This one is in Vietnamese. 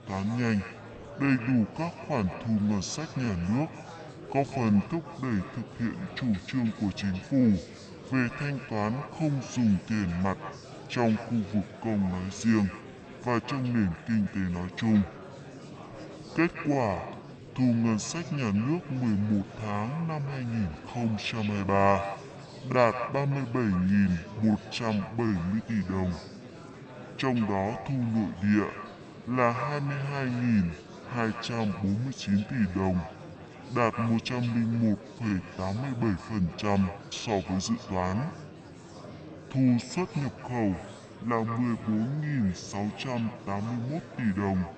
toán nhanh đầy đủ các khoản thu ngân sách nhà nước, góp phần thúc đẩy thực hiện chủ trương của chính phủ về thanh toán không dùng tiền mặt trong khu vực công nói riêng và trong nền kinh tế nói chung. Kết quả, thu ngân sách nhà nước 11 tháng năm 2023 đạt 37.170 tỷ đồng, trong đó thu nội địa là 22.249 tỷ đồng, đạt 101,87% so với dự toán. Thu xuất nhập khẩu là 14.681 tỷ đồng,